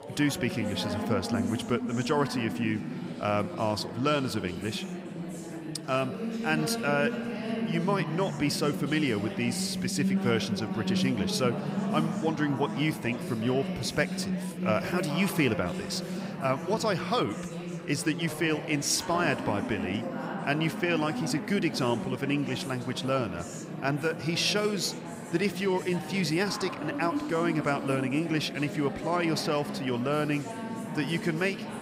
do speak English as a first language, but the majority of you um, are sort of learners of English. Um, and uh, y- you might not be so familiar with these specific versions of British English. So, I'm wondering what you think from your perspective. Uh, how do you feel about this? Uh, what I hope is that you feel inspired by Billy and you feel like he's a good example of an English language learner and that he shows that if you're enthusiastic and outgoing about learning English and if you apply yourself to your learning, that you can make